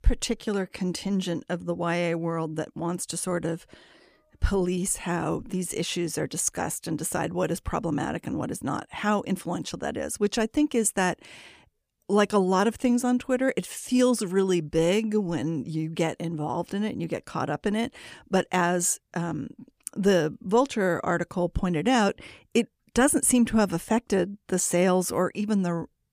particular contingent of the YA world that wants to sort of. Police how these issues are discussed and decide what is problematic and what is not, how influential that is, which I think is that, like a lot of things on Twitter, it feels really big when you get involved in it and you get caught up in it. But as um, the Vulture article pointed out, it doesn't seem to have affected the sales or even the